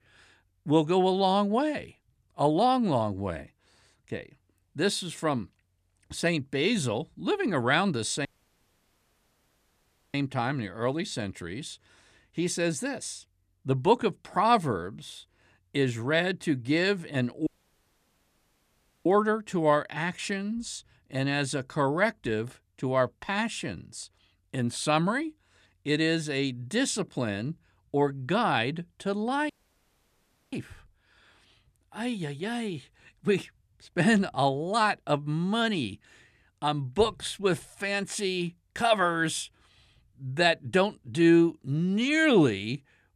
Will go a long way, a long, long way. Okay, this is from St. Basil, living around the same time in the early centuries. He says this The book of Proverbs is read to give an order to our actions and as a corrective to our passions. In summary, it is a discipline or guide to life. Ay, ay, We. Spend a lot of money on books with fancy covers that don't do nearly